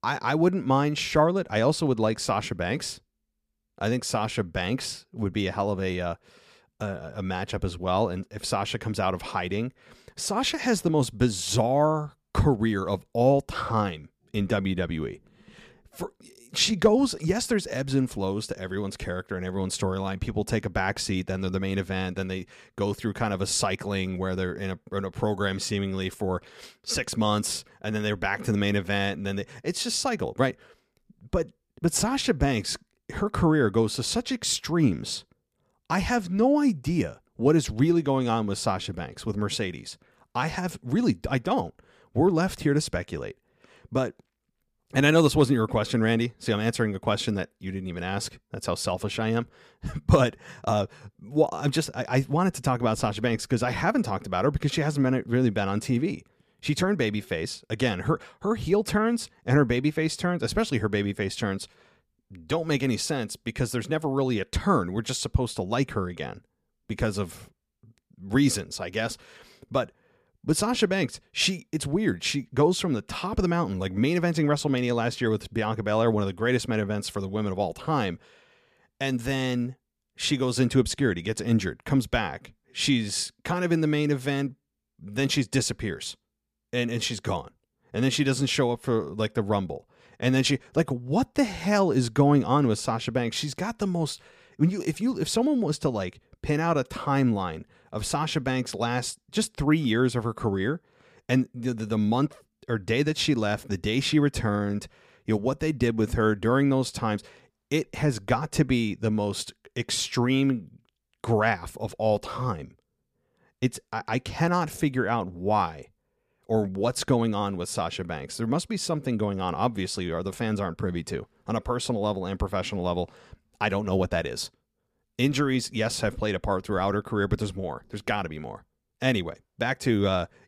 I, I wouldn't mind Charlotte. I also would like Sasha Banks. I think Sasha Banks would be a hell of a, uh, a, a matchup as well. And if Sasha comes out of hiding, Sasha has the most bizarre career of all time in WWE. For, she goes. Yes, there's ebbs and flows to everyone's character and everyone's storyline. People take a backseat, then they're the main event. Then they go through kind of a cycling where they're in a, in a program seemingly for six months, and then they're back to the main event. And then they, it's just cycle, right? But but Sasha Banks, her career goes to such extremes. I have no idea what is really going on with Sasha Banks with Mercedes. I have really, I don't. We're left here to speculate, but. And I know this wasn't your question, Randy. See, I'm answering a question that you didn't even ask. That's how selfish I am. but uh, well, I'm just I, I wanted to talk about Sasha Banks because I haven't talked about her because she hasn't been really been on TV. She turned babyface. Again, her her heel turns and her babyface turns, especially her babyface turns, don't make any sense because there's never really a turn. We're just supposed to like her again because of reasons, I guess. But but Sasha Banks, she it's weird. She goes from the top of the mountain like main eventing WrestleMania last year with Bianca Belair, one of the greatest main events for the women of all time. And then she goes into obscurity, gets injured, comes back. She's kind of in the main event, then she disappears. And and she's gone. And then she doesn't show up for like the Rumble. And then she like what the hell is going on with Sasha Banks? She's got the most when I mean, you if you if someone was to like pin out a timeline of Sasha Banks last just 3 years of her career and the, the the month or day that she left the day she returned you know what they did with her during those times it has got to be the most extreme graph of all time it's i, I cannot figure out why or what's going on with Sasha Banks there must be something going on obviously or the fans aren't privy to on a personal level and professional level i don't know what that is Injuries, yes, have played a part throughout her career, but there's more. There's got to be more. Anyway, back to uh,